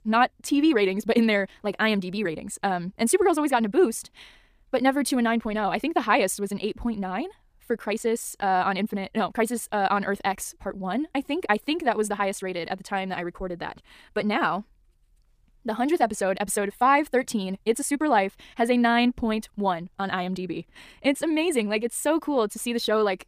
not TV ratings, but in their like IMDb ratings. Um and Supergirl's always gotten a boost, but never to a 9.0. I think the highest was an 8.9. For crisis uh, on infinite no crisis uh, on earth x part 1 i think i think that was the highest rated at the time that i recorded that but now the 100th episode episode 513 it's a super life has a 9.1 on imdb it's amazing like it's so cool to see the show like